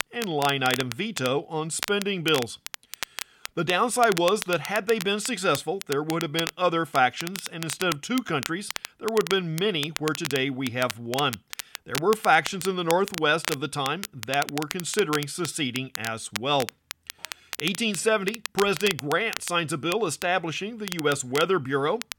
and line item veto on spending bills. The downside was that had they been successful, there would have been other factions, and instead of two countries, there would have been many where today we have one. There were factions in the Northwest of the time that were considering seceding as well. 1870, President Grant signs a bill establishing the U.S. Weather Bureau.